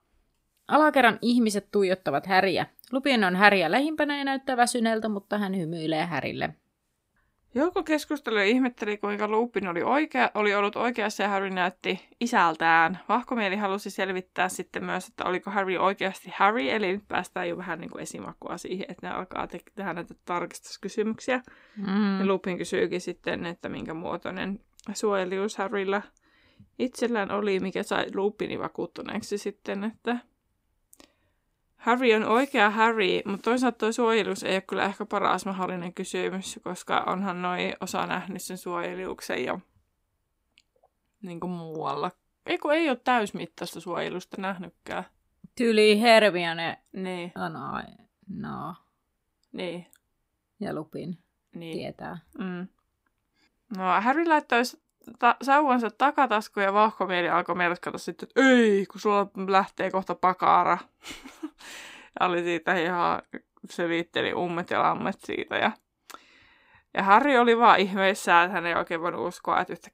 Alakerran ihmiset tuijottavat häriä. Lupin on häriä lähimpänä ja näyttää väsyneltä, mutta hän hymyilee härille. Joku keskustelua ihmetteli, kuinka Lupin oli, oikea, oli ollut oikeassa ja Harry näytti isältään. Vahkomieli halusi selvittää sitten myös, että oliko Harry oikeasti Harry. Eli nyt päästään jo vähän niin kuin esimakua siihen, että ne alkaa tehdä näitä tarkistuskysymyksiä. Mm. Lupin kysyykin sitten, että minkä muotoinen suojelius Harrylla itsellään oli, mikä sai Lupinin vakuuttuneeksi sitten, että Harry on oikea Harry, mutta toisaalta tuo suojelus ei ole kyllä ehkä paras mahdollinen kysymys, koska onhan noin osa nähnyt sen suojeluksen jo niin muualla. Ei kun ei ole täysmittaista suojelusta nähnytkään. Tyli herviä ne. Niin. Ano, no. Niin. Ja lupin niin. tietää. Mm. No, Harry laittaisi ta- sauvansa takatasku ja vauhkomieli alkoi merskata sitten, että ei, kun sulla lähtee kohta pakara. ja oli siitä ihan, se viitteli ummet ja lammet siitä. Ja, ja Harri oli vaan ihmeissään, että hän ei oikein voinut uskoa, että